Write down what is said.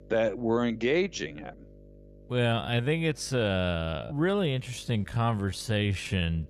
that were engaging him. Well, I think it's a really interesting conversation